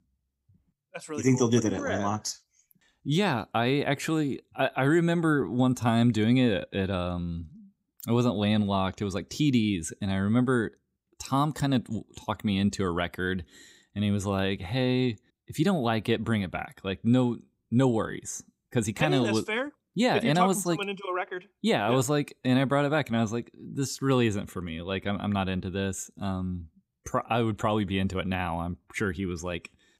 that's really. You think cool they'll do that it at landlocked? Yeah, I actually I, I remember one time doing it at, at um I wasn't landlocked. It was like T D S, and I remember Tom kind of talked me into a record, and he was like, "Hey, if you don't like it, bring it back. Like no no worries." Because he kind of was fair. Yeah, and I was like, into a record yeah, I yeah. was like, and I brought it back, and I was like, this really isn't for me. Like, I'm, I'm not into this. um pro- I would probably be into it now. I'm sure he was like